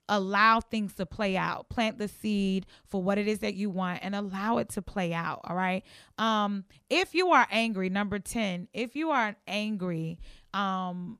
allow things to play out. Plant the seed for what it is that you want and allow it to play out. All right. Um. If you are angry, number ten. If you are angry. Um,